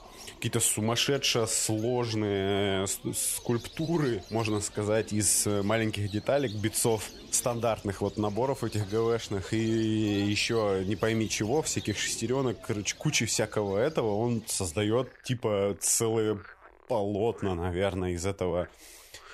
какие-то сумасшедшие сложные скульптуры, можно сказать, из маленьких деталек бицов стандартных вот наборов этих ГВшных, и еще не пойми чего всяких шестеренок, короче, кучи всякого этого, он создает типа целые полотна, наверное, из этого.